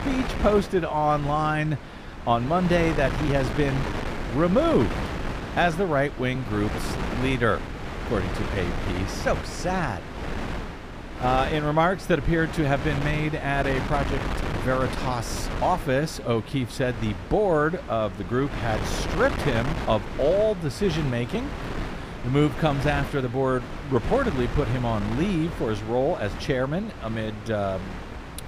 posted online on monday that he has been removed as the right-wing group's leader according to ap so sad uh, in remarks that appeared to have been made at a project veritas office o'keefe said the board of the group had stripped him of all decision-making the move comes after the board reportedly put him on leave for his role as chairman amid. Um